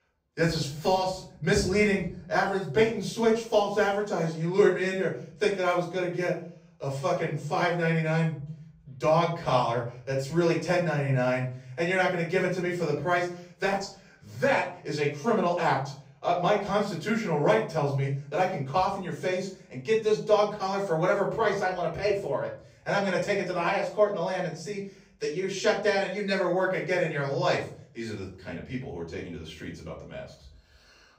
this is false, misleading, average, bait and switch, false advertising. You lured me in here thinking I was going to get a fucking five ninety nine dollars dog collar that's really $10.99. And you're not going to give it to me for the price. That's That is a criminal act. Uh, my constitutional right tells me that i can cough in your face and get this dog collar for whatever price i want to pay for it and i'm going to take it to the highest court in the land and see that you shut down and you never work again in your life these are the kind of people who are taking to the streets about the masks